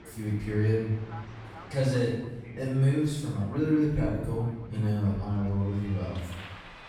few week period, because it it moves from like really really practical, you mm-hmm. know, like honor the Lord with your wealth,